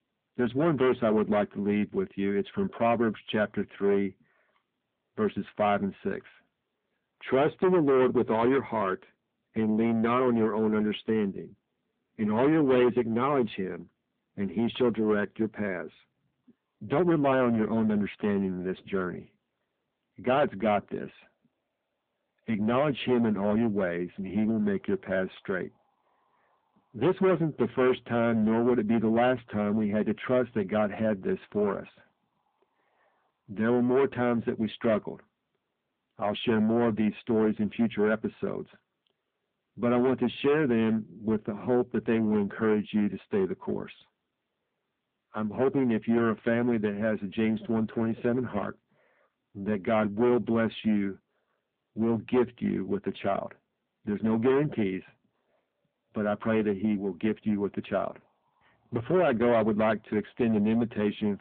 There's one verse I would like to leave with you. It's from Proverbs chapter 3. Verses 5 and 6. Trust in the Lord with all your heart and lean not on your own understanding. In all your ways acknowledge Him, and He shall direct your paths. Don't rely on your own understanding in this journey. God's got this. Acknowledge Him in all your ways, and He will make your path straight. This wasn't the first time, nor would it be the last time, we had to trust that God had this for us there were more times that we struggled i'll share more of these stories in future episodes but i want to share them with the hope that they will encourage you to stay the course i'm hoping if you're a family that has a james 127 heart that god will bless you will gift you with a child there's no guarantees but i pray that he will gift you with a child before i go i would like to extend an invitation